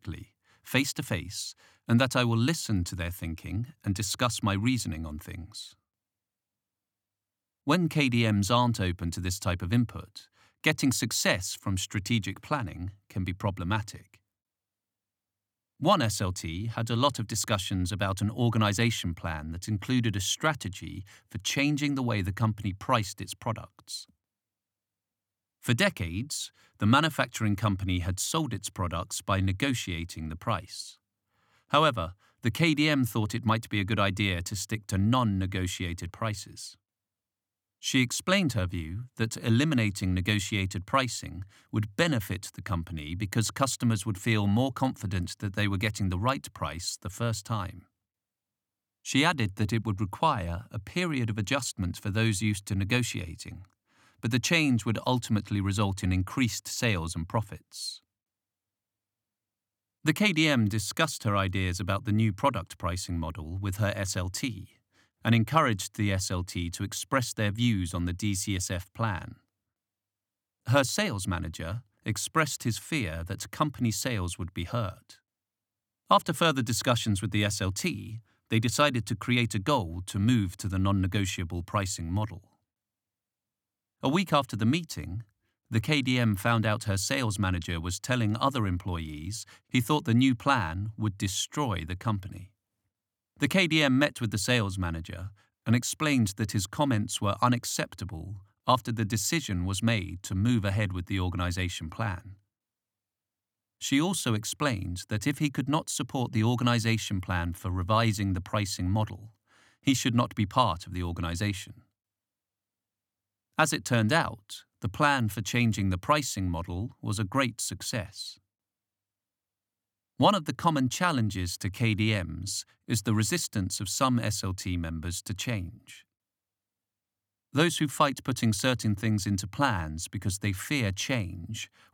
face to face, and that I will listen to their thinking and discuss my reasoning on things. When KDMs aren't open to this type of input, Getting success from strategic planning can be problematic. One SLT had a lot of discussions about an organization plan that included a strategy for changing the way the company priced its products. For decades, the manufacturing company had sold its products by negotiating the price. However, the KDM thought it might be a good idea to stick to non negotiated prices. She explained her view that eliminating negotiated pricing would benefit the company because customers would feel more confident that they were getting the right price the first time. She added that it would require a period of adjustment for those used to negotiating, but the change would ultimately result in increased sales and profits. The KDM discussed her ideas about the new product pricing model with her SLT. And encouraged the SLT to express their views on the DCSF plan. Her sales manager expressed his fear that company sales would be hurt. After further discussions with the SLT, they decided to create a goal to move to the non negotiable pricing model. A week after the meeting, the KDM found out her sales manager was telling other employees he thought the new plan would destroy the company. The KDM met with the sales manager and explained that his comments were unacceptable after the decision was made to move ahead with the organization plan. She also explained that if he could not support the organization plan for revising the pricing model, he should not be part of the organization. As it turned out, the plan for changing the pricing model was a great success. One of the common challenges to KDMs is the resistance of some SLT members to change. Those who fight putting certain things into plans because they fear change